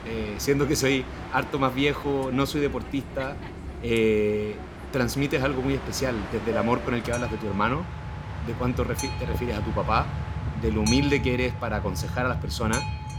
eh, siendo que soy harto más viejo, no soy deportista. Eh, transmites algo muy especial, desde el amor con el que hablas de tu hermano, de cuánto te refieres a tu papá, de lo humilde que eres para aconsejar a las personas,